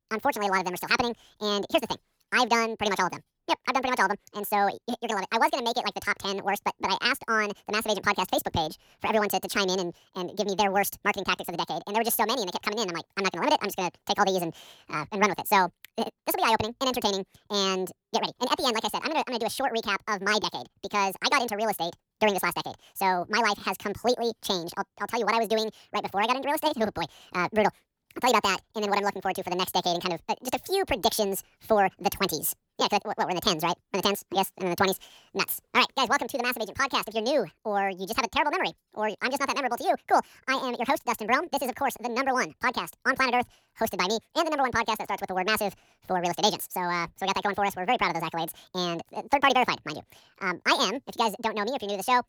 Unfortunately, a lot of them are still happening. And here's the thing. I've done pretty much all of them. Yep, I've done pretty much all of them. And so you're going to love it. I was going to make it like the top 10 worst, but but I asked on the Massive Agent podcast Facebook page for everyone to to chime in and and give me their worst marketing tactics of the decade. And there were just so many and they kept coming in. I'm like, I'm not going to limit it. I'm just going to take all these and uh and run with it. So this will be eye-opening and entertaining, and get ready. And at the end, like I said, I'm gonna I'm gonna do a short recap of my decade because I got into real estate during this last decade, so my life has completely changed. I'll I'll tell you what I was doing right before I got into real estate. Oh boy, uh, brutal! I'll tell you about that, and then what I'm looking forward to for the next decade, and kind of uh, just a few predictions for the twenties. Yeah, because well, we're in the 10s, right? We're in the 10s, I guess, and then the 20s. Nuts. All right, guys, welcome to the Massive Agent Podcast. If you're new or you just have a terrible memory, or I'm just not that memorable to you, cool. I am your host, Dustin Brome. This is, of course, the number one podcast on planet Earth, hosted by me, and the number one podcast that starts with the word massive for real estate agents so uh, so we got that going for us we're very proud of those accolades and th- third party verified mind you um, i am if you guys don't know me if you're new to the show